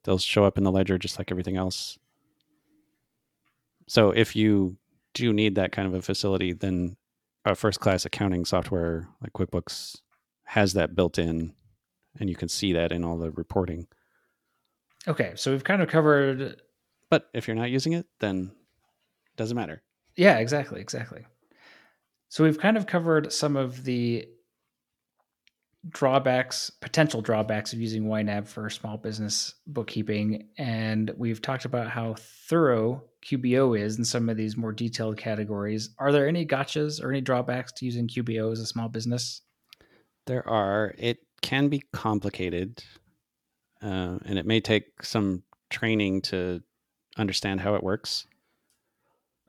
They'll show up in the ledger just like everything else. So if you do need that kind of a facility, then a first class accounting software like QuickBooks has that built in. And you can see that in all the reporting. Okay, so we've kind of covered, but if you're not using it, then it doesn't matter. Yeah, exactly, exactly. So we've kind of covered some of the drawbacks, potential drawbacks of using YNAB for small business bookkeeping, and we've talked about how thorough QBO is in some of these more detailed categories. Are there any gotchas or any drawbacks to using QBO as a small business? There are. It can be complicated. Uh, and it may take some training to understand how it works.